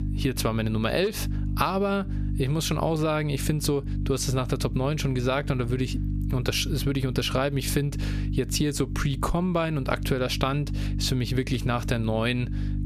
hier zwar meine Nummer 11, aber ich muss schon auch sagen, ich finde so, du hast es nach der Top 9 schon gesagt und da würd ich untersch- das würde ich unterschreiben. Ich finde jetzt hier so Pre-Combine und aktueller Stand ist für mich wirklich nach der 9